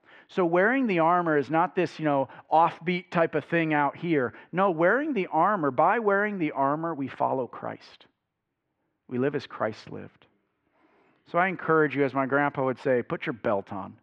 So wearing the armor is not this, you know, offbeat type of thing out here. No, wearing the armor by wearing the armor we follow Christ. We live as Christ lived. So I encourage you as my grandpa would say, put your belt on.